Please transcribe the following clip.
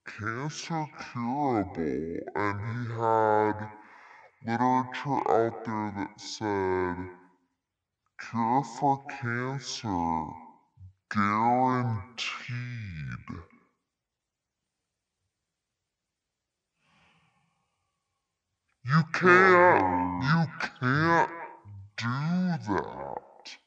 cancer curable and he had literature out there that said cure for cancer guaranteed you can't you can't do that